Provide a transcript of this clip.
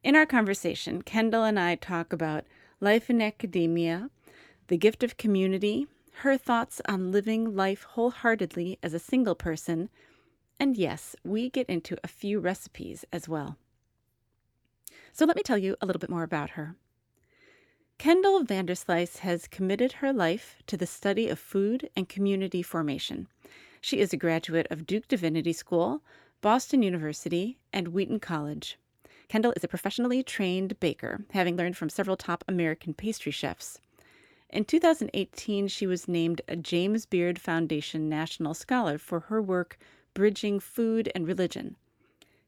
In our conversation, Kendall and I talk about life in academia, the gift of community, her thoughts on living life wholeheartedly as a single person, and yes, we get into a few recipes as well. So let me tell you a little bit more about her. Kendall Vanderslice has committed her life to the study of food and community formation. She is a graduate of Duke Divinity School, Boston University, and Wheaton College. Kendall is a professionally trained baker, having learned from several top American pastry chefs. In 2018, she was named a James Beard Foundation National Scholar for her work, Bridging Food and Religion.